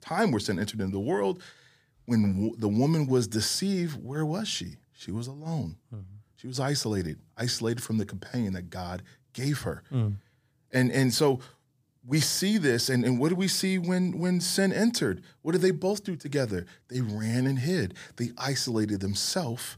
time where sin entered into the world when the woman was deceived where was she she was alone. Mm. She was isolated, isolated from the companion that God gave her. Mm. And, and so, we see this, and, and what do we see when, when sin entered? What did they both do together? They ran and hid. They isolated themselves